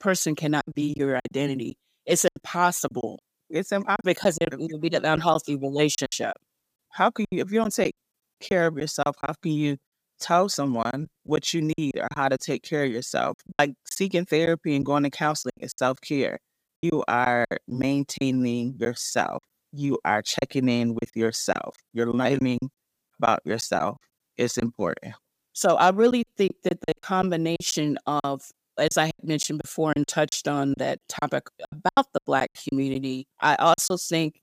cannot be your identity. It's impossible. It's impossible because it will be an unhealthy relationship. How can you if you don't take? Care of yourself? How can you tell someone what you need or how to take care of yourself? Like seeking therapy and going to counseling is self care. You are maintaining yourself. You are checking in with yourself. You're learning about yourself. It's important. So I really think that the combination of, as I had mentioned before and touched on that topic about the Black community, I also think